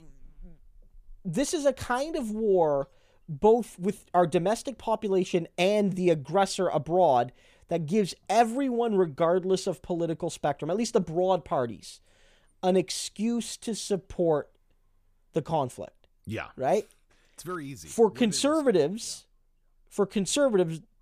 this is a kind of war both with our domestic population and the aggressor abroad that gives everyone regardless of political spectrum at least the broad parties an excuse to support the conflict. Yeah. Right? It's very easy. For We're conservatives, yeah. for conservatives